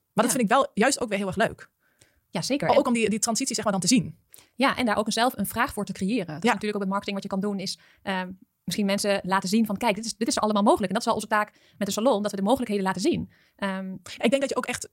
Maar ja. dat vind ik wel juist ook weer heel erg leuk. Ja, zeker. Ook en... om die, die transitie zeg maar dan te zien. Ja, en daar ook zelf een vraag voor te creëren. Dat ja. is natuurlijk ook met marketing wat je kan doen is... Um... Misschien mensen laten zien van... kijk, dit is, dit is er allemaal mogelijk. En dat is wel onze taak met een salon... dat we de mogelijkheden laten zien. Um... Ik denk dat je ook echt